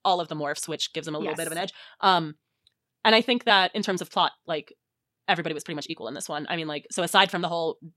all of the morphs which gives him a little yes. bit of an edge um and i think that in terms of plot like everybody was pretty much equal in this one i mean like so aside from the whole